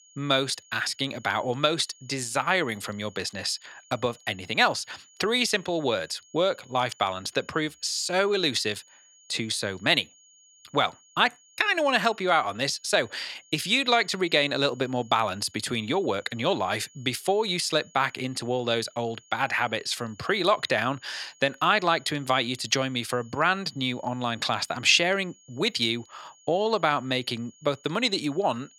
most asking about or most desiring from your business above anything else. Three simple words work life balance that prove so elusive to so many. Well, I. Kind of want to help you out on this. So, if you'd like to regain a little bit more balance between your work and your life before you slip back into all those old bad habits from pre lockdown, then I'd like to invite you to join me for a brand new online class that I'm sharing with you all about making both the money that you want